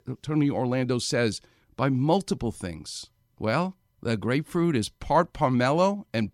Tony Orlando says, by multiple things. Well, the grapefruit is part parmelo and